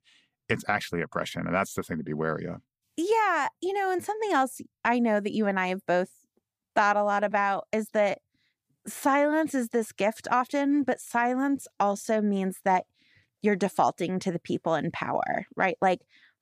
it's actually oppression and that's the thing to be wary of yeah you know and something else i know that you and i have both thought a lot about is that silence is this gift often but silence also means that you're defaulting to the people in power, right? Like